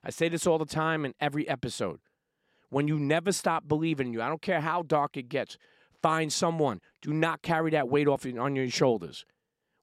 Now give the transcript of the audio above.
I say this all the time in every episode. When you never stop believing you, I don't care how dark it gets, find someone. Do not carry that weight off on your shoulders.